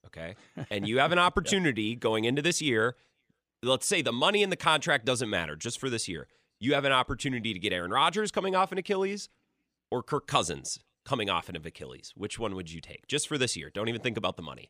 okay. and you have an opportunity going into this year, let's say the money in the contract doesn't matter, just for this year. you have an opportunity to get aaron rodgers coming off an achilles, or kirk cousins coming off an of achilles. which one would you take, just for this year? don't even think about the money.